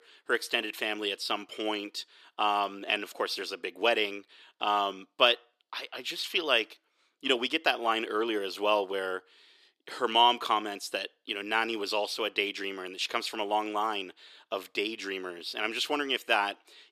her extended family at some point. Um, and of course, there's a big wedding. Um, but I, I just feel like, you know, we get that line earlier as well where her mom comments that you know nani was also a daydreamer and that she comes from a long line of daydreamers and i'm just wondering if that